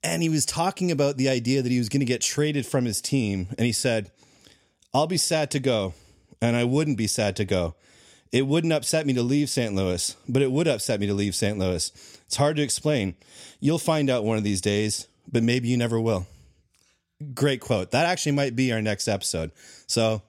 And he was talking about the idea that he was going to get traded from his team. And he said, I'll be sad to go, and I wouldn't be sad to go. It wouldn't upset me to leave St. Louis, but it would upset me to leave St. Louis. It's hard to explain. You'll find out one of these days, but maybe you never will. Great quote. That actually might be our next episode. So